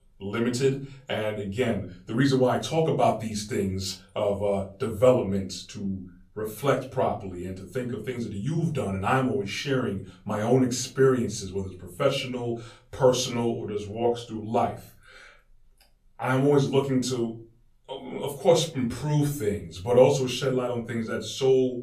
limited. And again, the reason why I talk about these things of, uh, development to reflect properly and to think of things that you've done. And I'm always sharing my own experiences, whether it's professional, personal, or just walks through life. I'm always looking to, of course, improve things, but also shed light on things that so